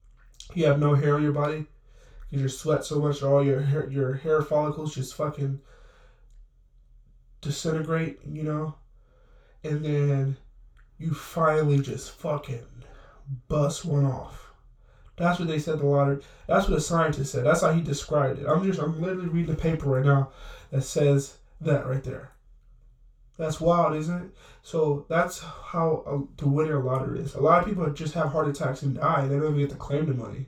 You have no hair on your body because you just sweat so much that all your ha- your hair follicles just fucking disintegrate, you know, and then you finally just fucking bust one off. That's what they said the lottery. That's what a scientist said. That's how he described it. I'm just I'm literally reading the paper right now that says that right there. That's wild, isn't it? So that's how a, the winning lottery is a lot of people just have heart attacks and die. They don't even get to claim the money.